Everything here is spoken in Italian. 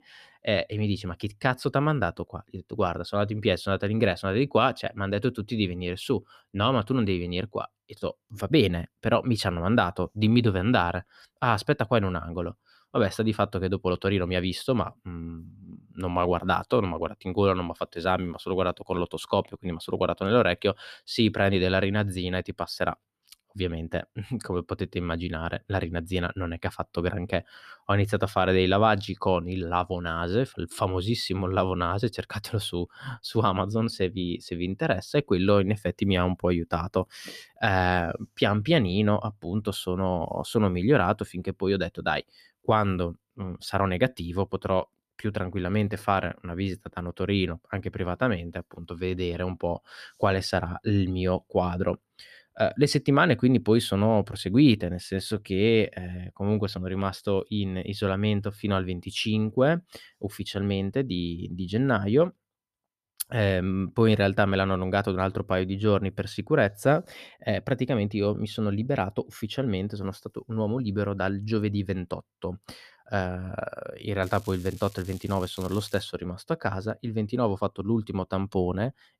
eh, e mi dice, ma che cazzo ti ha mandato qua? Gli ho detto, guarda, sono andato in piedi, sono andato all'ingresso, sono andato di qua, cioè mi hanno detto tutti di venire su. No, ma tu non devi venire qua. Gli ho detto, va bene, però mi ci hanno mandato, dimmi dove andare. Ah, aspetta qua in un angolo. Vabbè, sta di fatto che dopo l'Otorino mi ha visto, ma mm, non mi ha guardato, non mi ha guardato in gola, non mi ha fatto esami, ma solo guardato con l'otoscopio, quindi mi ha solo guardato nell'orecchio. Sì, prendi della rinazzina e ti passerà ovviamente come potete immaginare la rinazzina non è che ha fatto granché ho iniziato a fare dei lavaggi con il lavonase, il famosissimo lavonase cercatelo su, su Amazon se vi, se vi interessa e quello in effetti mi ha un po' aiutato eh, pian pianino appunto sono, sono migliorato finché poi ho detto dai quando sarò negativo potrò più tranquillamente fare una visita da Notorino anche privatamente appunto vedere un po' quale sarà il mio quadro Uh, le settimane quindi poi sono proseguite, nel senso che eh, comunque sono rimasto in isolamento fino al 25 ufficialmente di, di gennaio, eh, poi in realtà me l'hanno allungato un altro paio di giorni per sicurezza, eh, praticamente io mi sono liberato ufficialmente, sono stato un uomo libero dal giovedì 28. Uh, in realtà poi il 28 e il 29 sono lo stesso, rimasto a casa. Il 29 ho fatto l'ultimo tampone,